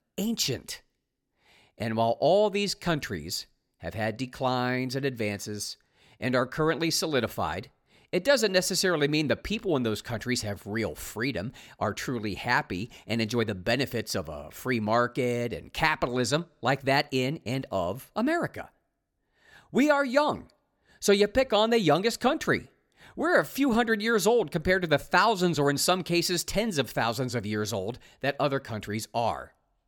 ancient. And while all these countries have had declines and advances and are currently solidified, it doesn't necessarily mean the people in those countries have real freedom, are truly happy, and enjoy the benefits of a free market and capitalism like that in and of America. We are young, so you pick on the youngest country. We're a few hundred years old compared to the thousands or in some cases tens of thousands of years old that other countries are